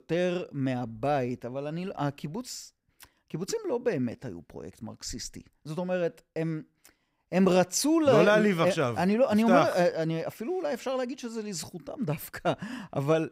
מהבית, אבל אני... הקיבוץ, הקיבוצים לא באמת היו פרויקט מרקסיסטי. זאת אומרת, הם... הם רצו... לא להעליב עכשיו. אני שתח. אומר, אני אפילו אולי אפשר להגיד שזה לזכותם דווקא, אבל